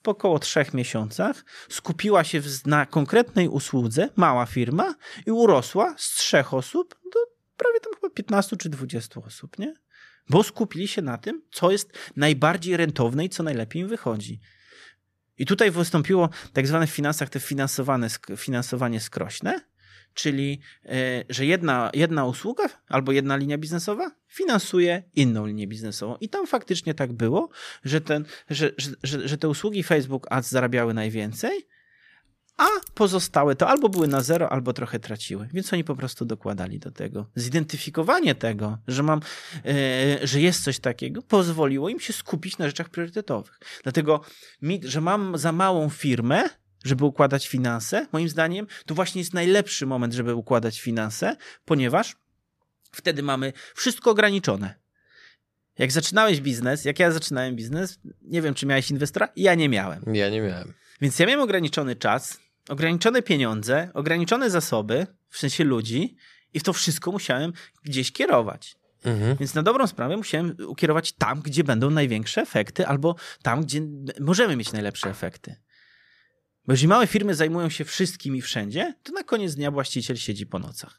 po około 3 miesiącach skupiła się na konkretnej usłudze, mała firma, i urosła z trzech osób do prawie tam chyba 15 czy 20 osób, nie? Bo skupili się na tym, co jest najbardziej rentowne i co najlepiej im wychodzi. I tutaj wystąpiło tak zwane w finansach to finansowanie skrośne czyli, że jedna, jedna usługa albo jedna linia biznesowa finansuje inną linię biznesową. I tam faktycznie tak było, że, ten, że, że, że, że te usługi Facebook Ads zarabiały najwięcej. A pozostałe to albo były na zero, albo trochę traciły. Więc oni po prostu dokładali do tego. Zidentyfikowanie tego, że, mam, yy, że jest coś takiego, pozwoliło im się skupić na rzeczach priorytetowych. Dlatego, że mam za małą firmę, żeby układać finanse, moim zdaniem, to właśnie jest najlepszy moment, żeby układać finanse, ponieważ wtedy mamy wszystko ograniczone. Jak zaczynałeś biznes, jak ja zaczynałem biznes, nie wiem, czy miałeś inwestora. Ja nie miałem. Ja nie miałem. Więc ja miałem ograniczony czas, Ograniczone pieniądze, ograniczone zasoby w sensie ludzi, i to wszystko musiałem gdzieś kierować. Mhm. Więc na dobrą sprawę musiałem ukierować tam, gdzie będą największe efekty, albo tam, gdzie możemy mieć najlepsze efekty. Bo jeżeli małe firmy zajmują się wszystkimi wszędzie, to na koniec dnia właściciel siedzi po nocach.